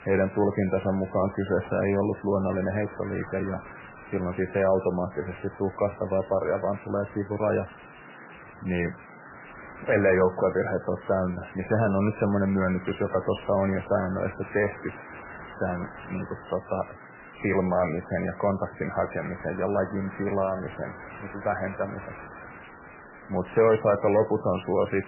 heidän tulkintansa mukaan kyseessä ei ollut luonnollinen heittoliike ja silloin siitä ei automaattisesti tule kahta vaparia, vaan tulee sivuraja, niin ellei joukkuevirheet ole täynnä, niin sehän on nyt semmoinen myönnytys, joka tuossa on jo säännöissä tehty tämän niin kuin, tota, filmaamisen ja kontaktin hakemisen ja lajin pilaamisen niin kuin, vähentämiseksi. Mutta se olisi aika loputon